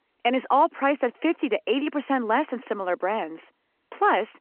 And is all priced at fifty to eighty percent less than similar brands. Plus,